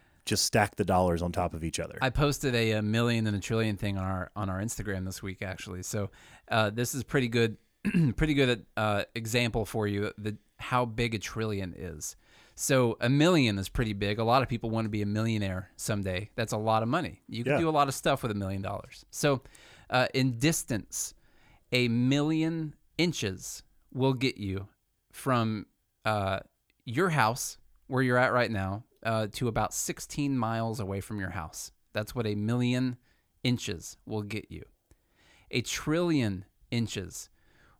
just stack the dollars on top of each other. i posted a, a million and a trillion thing on our on our instagram this week, actually. so uh, this is pretty good, pretty good uh, example for you, the, how big a trillion is. so a million is pretty big. a lot of people want to be a millionaire someday. that's a lot of money. you can yeah. do a lot of stuff with a million dollars. so uh, in distance, a million inches will get you from. Uh Your house, where you're at right now, uh, to about 16 miles away from your house. That's what a million inches will get you. A trillion inches